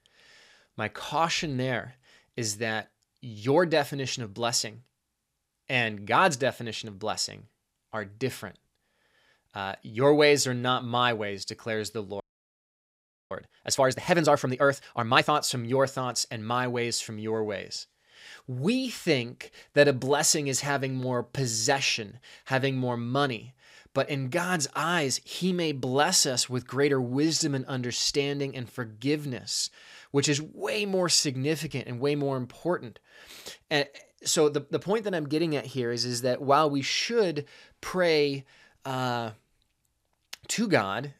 my caution there is that your definition of blessing and God's definition of blessing are different. Uh, your ways are not my ways, declares the Lord. As far as the heavens are from the earth, are my thoughts from your thoughts and my ways from your ways. We think that a blessing is having more possession, having more money, but in God's eyes, He may bless us with greater wisdom and understanding and forgiveness, which is way more significant and way more important. And, so the, the point that I'm getting at here is is that while we should pray uh, to God